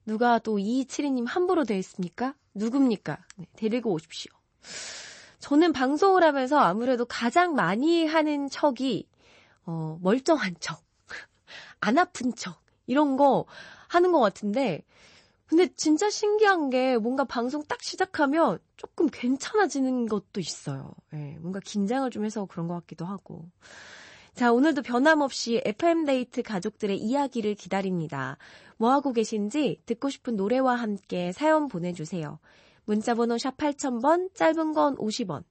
누가 또이 치리님 함부로 대했습니까? 누굽니까? 네, 데리고 오십시오. 저는 방송을 하면서 아무래도 가장 많이 하는 척이 어, 멀쩡한 척. 안 아픈 척, 이런 거 하는 것 같은데. 근데 진짜 신기한 게 뭔가 방송 딱 시작하면 조금 괜찮아지는 것도 있어요. 예, 네, 뭔가 긴장을 좀 해서 그런 것 같기도 하고. 자, 오늘도 변함없이 FM데이트 가족들의 이야기를 기다립니다. 뭐 하고 계신지 듣고 싶은 노래와 함께 사연 보내주세요. 문자번호 샵 8000번, 짧은 건 50원,